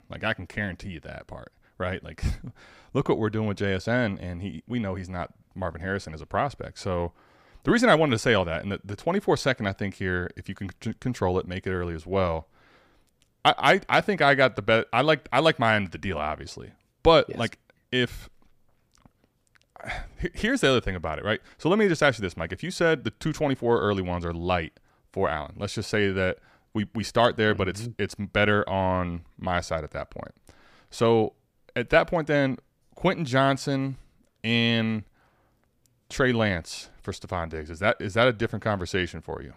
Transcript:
like i can guarantee you that part right like look what we're doing with jsn and he we know he's not marvin harrison as a prospect so the reason i wanted to say all that and the, the 24 second i think here if you can c- control it make it early as well I, I think I got the best – I like I like my end of the deal, obviously. But yes. like if here's the other thing about it, right? So let me just ask you this, Mike. If you said the two twenty four early ones are light for Allen, let's just say that we, we start there, mm-hmm. but it's it's better on my side at that point. So at that point then, Quentin Johnson and Trey Lance for Stephon Diggs, is that is that a different conversation for you